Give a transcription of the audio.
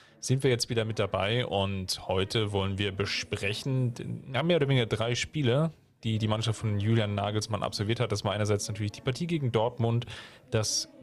sind wir jetzt wieder mit dabei und heute wollen wir besprechen, wir haben wir ja drei Spiele die die Mannschaft von Julian Nagelsmann absolviert hat. Das war einerseits natürlich die Partie gegen Dortmund, das